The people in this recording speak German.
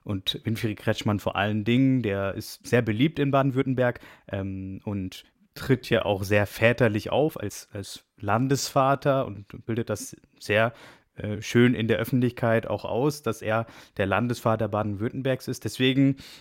Und Winfried Kretschmann vor allen Dingen, der ist sehr beliebt in Baden-Württemberg ähm, und tritt ja auch sehr väterlich auf als, als Landesvater und bildet das sehr äh, schön in der Öffentlichkeit auch aus, dass er der Landesvater Baden-Württembergs ist. Deswegen